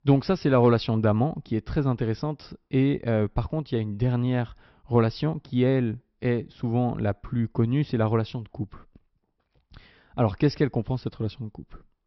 Donc ça, c'est la relation d'amant qui est très intéressante. Et euh, par contre, il y a une dernière relation qui, elle, est souvent la plus connue, c'est la relation de couple. Alors, qu'est-ce qu'elle comprend cette relation de couple